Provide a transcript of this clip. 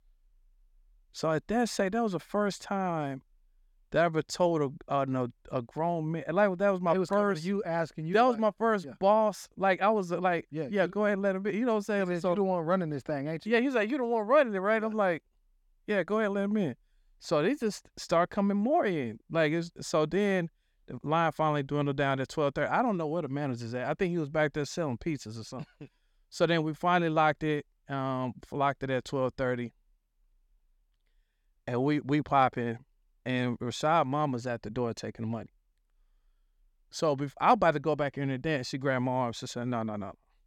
So at that say, that was the first time. That ever told a uh, no, a grown man. Like that was my it was first kind of you asking you. That like, was my first yeah. boss. Like I was uh, like, Yeah, yeah you, go ahead and let him in. You know what I'm saying? Yeah, so, you don't want running this thing, ain't you? Yeah, he's like, you don't want running it, right? right? I'm like, Yeah, go ahead and let him in. So they just start coming more in. Like it's, so then the line finally dwindled down at twelve thirty. I don't know where the manager's at. I think he was back there selling pizzas or something. so then we finally locked it, um, locked it at twelve thirty. And we we pop in. And Rashad mom was at the door taking the money. So I'm about to go back in and dance, she grabbed my arm, she said, no, no, no.